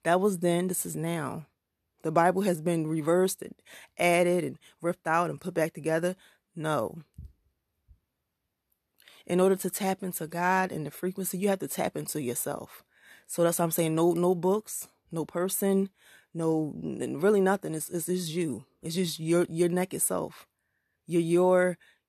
That was then. This is now. The Bible has been reversed and added and ripped out and put back together. No. In order to tap into God and the frequency, you have to tap into yourself. So that's why I'm saying no, no books, no person, no really nothing. It's just you. It's just your your naked self. You're your